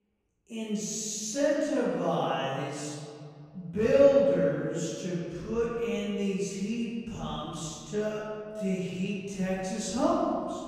incentivize. Builders to put in these heat pumps to, to heat Texas homes.